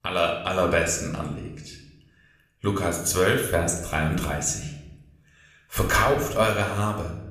aller, allerbesten anlegt. Lukas 12, Vers 33 Verkauft eure Habe